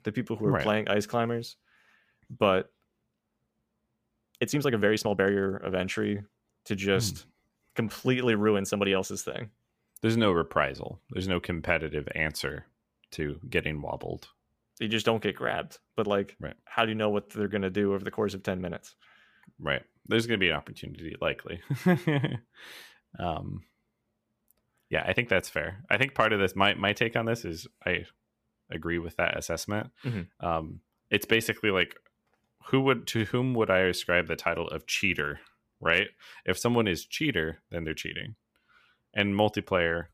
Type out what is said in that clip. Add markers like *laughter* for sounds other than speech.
The people who are right. playing ice climbers, but it seems like a very small barrier of entry to just. Mm completely ruin somebody else's thing there's no reprisal there's no competitive answer to getting wobbled they just don't get grabbed but like right. how do you know what they're going to do over the course of 10 minutes right there's going to be an opportunity likely *laughs* um, yeah i think that's fair i think part of this my, my take on this is i agree with that assessment mm-hmm. um, it's basically like who would to whom would i ascribe the title of cheater right if someone is cheater then they're cheating and multiplayer